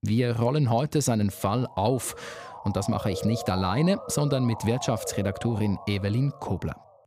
Wir rollen heute seinen Fall auf und das mache ich nicht alleine, sondern mit Wirtschaftsredaktorin Evelyn Kobler.